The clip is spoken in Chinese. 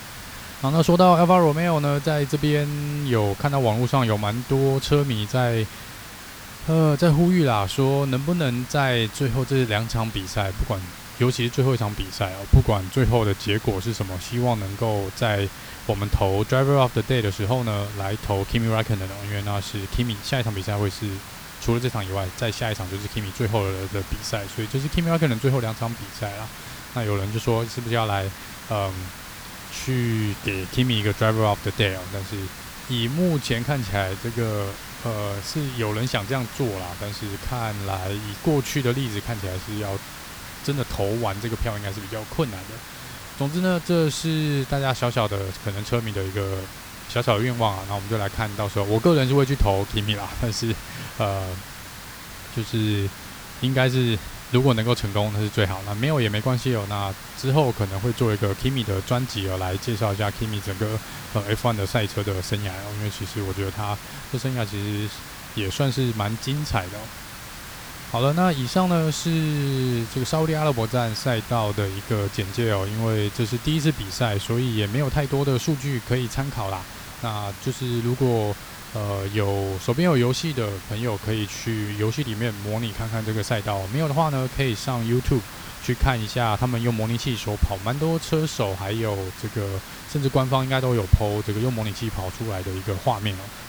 好，那说到 a l h a Romeo 呢，在这边有看到网络上有蛮多车迷在。呃，在呼吁啦，说能不能在最后这两场比赛，不管尤其是最后一场比赛啊、哦，不管最后的结果是什么，希望能够在我们投 driver of the day 的时候呢，来投 Kimi r a c k o n e、哦、n 因为那是 Kimi 下一场比赛会是除了这场以外，在下一场就是 Kimi 最后的,的比赛，所以就是 Kimi r a c k o n e n 最后两场比赛啦。那有人就说，是不是要来嗯去给 Kimi 一个 driver of the day？、哦、但是以目前看起来，这个。呃，是有人想这样做啦，但是看来以过去的例子看起来是要真的投完这个票，应该是比较困难的。总之呢，这是大家小小的可能车迷的一个小小的愿望啊。那我们就来看，到时候我个人是会去投 Kimi 啦，但是呃，就是应该是。如果能够成功，那是最好那没有也没关系哦、喔。那之后可能会做一个 Kimi 的专辑哦，来介绍一下 Kimi 整个呃 F1 的赛车的生涯哦、喔。因为其实我觉得他这生涯其实也算是蛮精彩的哦、喔。好了，那以上呢是这个沙特阿拉伯站赛道的一个简介哦。因为这是第一次比赛，所以也没有太多的数据可以参考啦。那就是如果呃有手边有游戏的朋友，可以去游戏里面模拟看看这个赛道。没有的话呢，可以上 YouTube 去看一下他们用模拟器手跑，蛮多车手还有这个，甚至官方应该都有 PO 这个用模拟器跑出来的一个画面哦